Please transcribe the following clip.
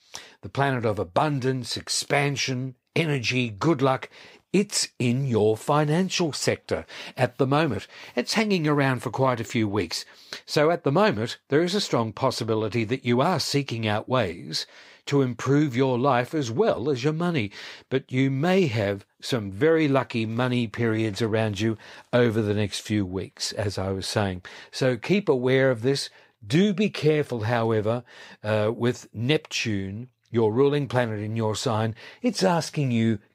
The planet of abundance, expansion, energy, good luck, it's in your financial sector at the moment. It's hanging around for quite a few weeks. So at the moment, there is a strong possibility that you are seeking out ways to improve your life as well as your money. But you may have some very lucky money periods around you over the next few weeks, as I was saying. So keep aware of this do be careful however uh, with neptune your ruling planet in your sign it's asking you